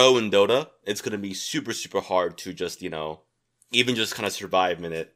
in dota it's gonna be super super hard to just you know even just kind of survive in it